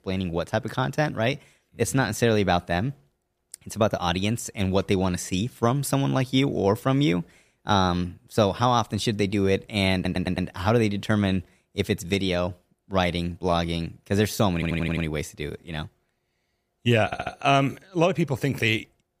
what type of content, right? It's not necessarily about them, it's about the audience and what they want to see from someone like you or from you um so how often should they do it and how do they determine if it's video writing blogging because there's so many ways to do it you know yeah um a lot of people think they